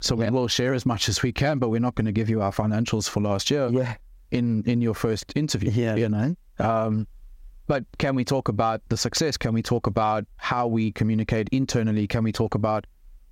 so yeah. we will share as much as we can, but we're not gonna give you our financials for last year. Yeah. In, in your first interview yeah. you know um but can we talk about the success can we talk about how we communicate internally can we talk about